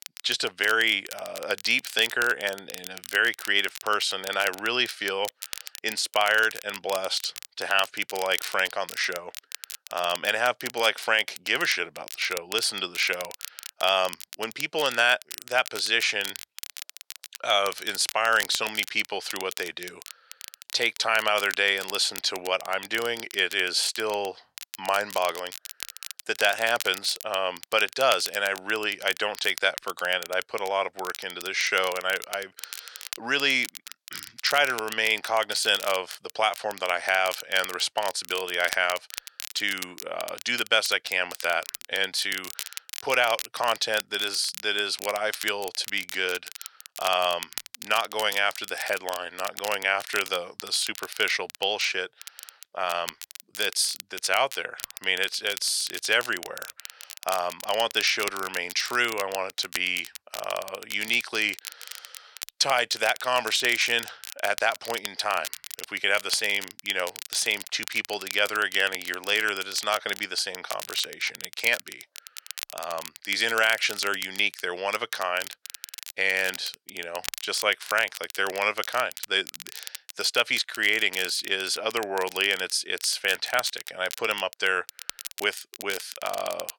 just a very uh, a deep thinker and and a very creative person and i really feel inspired and blessed to have people like frank on the show um, and have people like Frank give a shit about the show, listen to the show. Um, when people in that that position of inspiring so many people through what they do take time out of their day and listen to what I'm doing, it is still mind boggling that that happens. Um, but it does, and I really I don't take that for granted. I put a lot of work into this show, and I, I really try to remain cognizant of the platform that I have and the responsibility I have to uh do the best i can with that and to put out content that is that is what i feel to be good um not going after the headline not going after the the superficial bullshit um that's that's out there i mean it's it's it's everywhere um, i want this show to remain true i want it to be uh uniquely tied to that conversation at that point in time if we could have the same you know the same two people together again a year later that it's not going to be the same conversation it can't be um, these interactions are unique they're one of a kind and you know just like frank like they're one of a kind they, the stuff he's creating is is otherworldly and it's it's fantastic and i put him up there with with uh